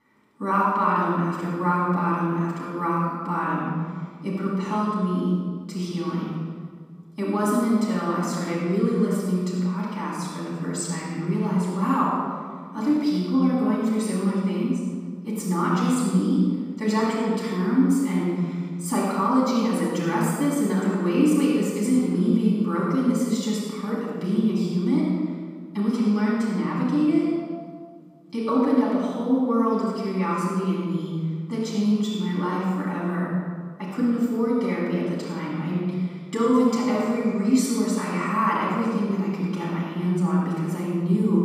rock bottom after rock bottom after rock bottom it propelled me to healing it wasn't until i started really listening to podcasts for the first time and realized wow other people are going through similar things it's not just me there's actual terms and Psychology has addressed this in other ways. Wait, this isn't me being broken. This is just part of being a human. And we can learn to navigate it. It opened up a whole world of curiosity in me that changed my life forever. I couldn't afford therapy at the time. I dove into every resource I had, everything that I could get my hands on, because I knew